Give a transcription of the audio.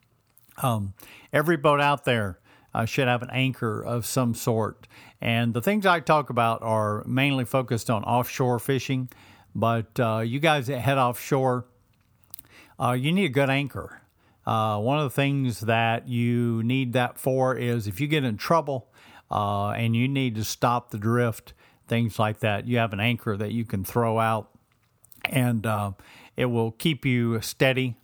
Um, every boat out there uh, should have an anchor of some sort, and the things I talk about are mainly focused on offshore fishing. But uh, you guys that head offshore, uh, you need a good anchor. Uh, one of the things that you need that for is if you get in trouble uh, and you need to stop the drift, things like that, you have an anchor that you can throw out and uh, it will keep you steady.